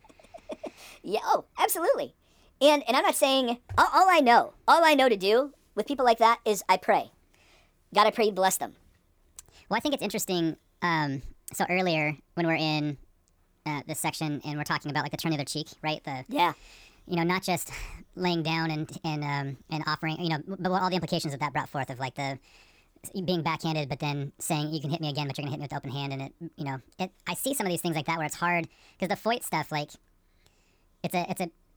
yeah. Oh, absolutely. And and I'm not saying all, all I know. All I know to do with people like that is I pray. God, I pray you bless them. Well, I think it's interesting. um So earlier when we're in. Uh, this section and we're talking about like the turn of their cheek, right? The Yeah. You know, not just laying down and and um and offering, you know, but what all the implications that that brought forth of like the being backhanded but then saying you can hit me again but you're going to hit me with the open hand and it you know, it I see some of these things like that where it's hard cuz the Foyt stuff like it's a it's a